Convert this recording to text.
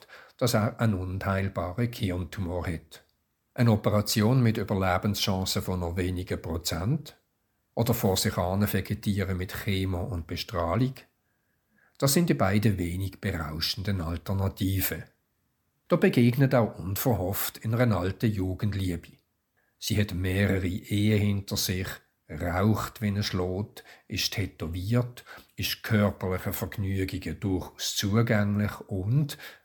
dass er einen unheilbare Kirntumor hat. Eine Operation mit Überlebenschancen von nur wenigen Prozent oder vor sich hin vegetieren mit Chemo und Bestrahlung, das sind die beiden wenig berauschenden Alternativen. Da begegnet er unverhofft in einer alten Jugendliebe. Sie hat mehrere Ehe hinter sich. Raucht, wenn er schlägt, ist tätowiert, ist körperliche Vergnügungen durchaus zugänglich und,